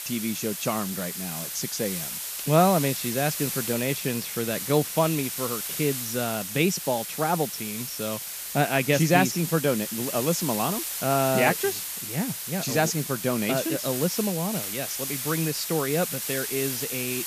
tv show charmed right now at 6 a.m well, I mean, she's asking for donations for that GoFundMe for her kids' uh, baseball travel team. so I, I guess she's these... asking for donations. Aly- Alyssa Milano? Uh, the actress? Yeah, yeah, she's asking for donations. Uh, Alyssa Milano, yes, let me bring this story up, but there is a